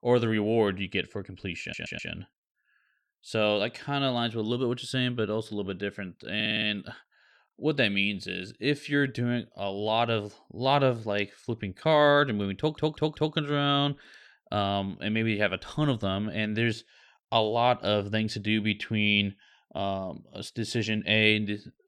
or the reward you get for completion. So that kinda aligns with a little bit what you're saying, but also a little bit different. And what that means is if you're doing a lot of lot of like flipping cards and moving tokens around um and maybe you have a ton of them and there's a lot of things to do between um decision a and